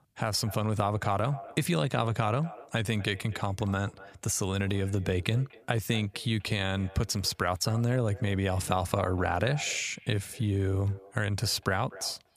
have some fun with avocado if you like avocado. I think it can complement the salinity of the bacon. I think you can put some sprouts on there, like maybe alfalfa or radish if you are into sprouts.